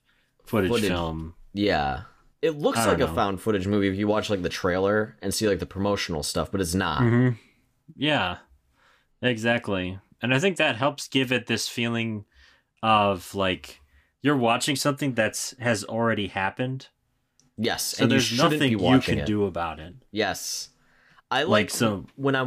Footage Footage. film, yeah. It looks like a found footage movie if you watch like the trailer and see like the promotional stuff, but it's not. Mm -hmm. Yeah, exactly. And I think that helps give it this feeling of like you're watching something that's has already happened. Yes, and there's nothing you can do about it. Yes, I like Like so when